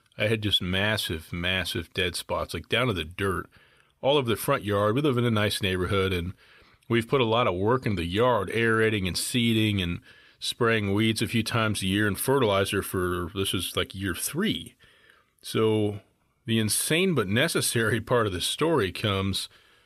I had just massive, massive dead spots, like down to the dirt, all over the front yard. We live in a nice neighborhood, and we've put a lot of work in the yard, aerating and seeding and spraying weeds a few times a year and fertilizer for this is like year three so the insane but necessary part of the story comes